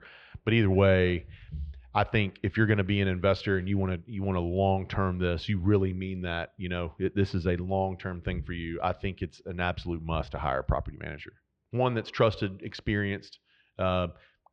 but either way, I think if you're going to be an investor and you want you want to long term this, you really mean that you know it, this is a long term thing for you. I think it's an absolute must to hire a property manager. One that's trusted, experienced,